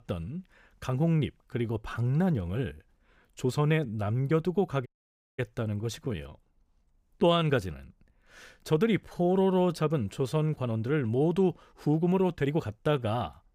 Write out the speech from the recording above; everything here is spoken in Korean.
강홍립 그리고 박난영을 조선에 남겨두고 가겠다는 것이고요. 또한 가지는. 저들이 포로로 잡은 조선 관원들을 모두 후금으로 데리고 갔다가